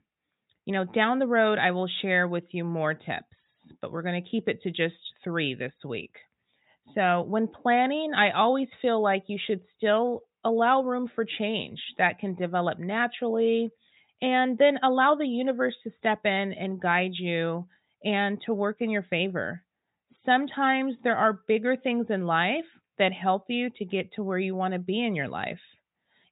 You know, down the road, I will share with you more tips, but we're going to keep it to just three this week. So, when planning, I always feel like you should still allow room for change that can develop naturally, and then allow the universe to step in and guide you and to work in your favor. Sometimes there are bigger things in life that help you to get to where you want to be in your life.